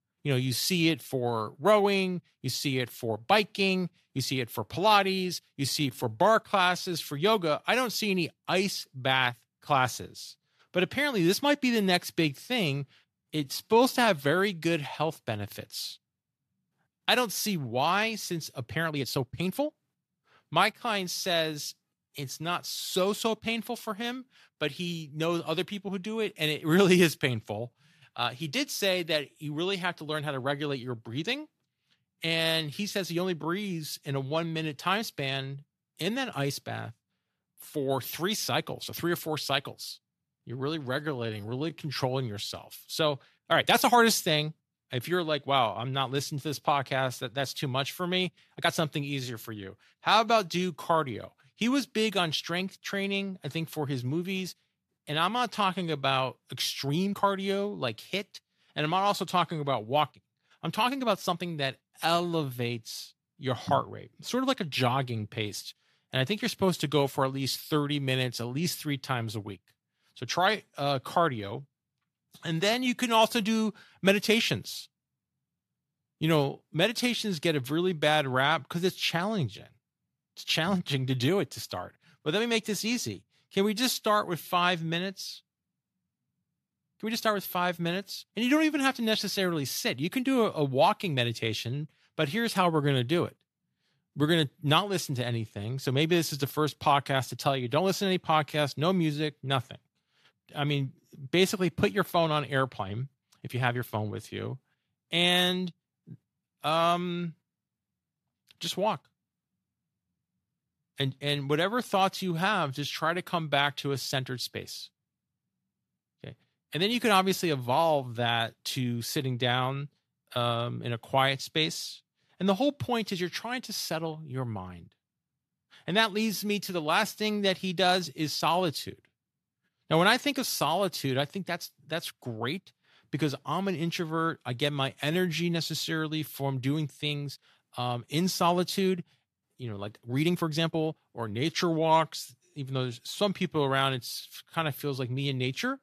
You know, you see it for rowing, you see it for biking, you see it for Pilates, you see it for bar classes, for yoga. I don't see any ice bath classes. But apparently, this might be the next big thing. It's supposed to have very good health benefits. I don't see why, since apparently it's so painful. My client says, it's not so so painful for him but he knows other people who do it and it really is painful uh, he did say that you really have to learn how to regulate your breathing and he says he only breathes in a one minute time span in that ice bath for three cycles or three or four cycles you're really regulating really controlling yourself so all right that's the hardest thing if you're like wow i'm not listening to this podcast that that's too much for me i got something easier for you how about do cardio he was big on strength training i think for his movies and i'm not talking about extreme cardio like hit and i'm not also talking about walking i'm talking about something that elevates your heart rate it's sort of like a jogging pace and i think you're supposed to go for at least 30 minutes at least three times a week so try uh, cardio and then you can also do meditations you know meditations get a really bad rap because it's challenging it's challenging to do it to start. But let me make this easy. Can we just start with five minutes? Can we just start with five minutes? And you don't even have to necessarily sit. You can do a, a walking meditation, but here's how we're going to do it. We're going to not listen to anything. So maybe this is the first podcast to tell you, don't listen to any podcast, no music, nothing. I mean, basically put your phone on airplane, if you have your phone with you, and um, just walk. And, and whatever thoughts you have just try to come back to a centered space okay and then you can obviously evolve that to sitting down um, in a quiet space and the whole point is you're trying to settle your mind and that leads me to the last thing that he does is solitude now when i think of solitude i think that's that's great because i'm an introvert i get my energy necessarily from doing things um, in solitude you know like reading for example or nature walks even though there's some people around it's kind of feels like me in nature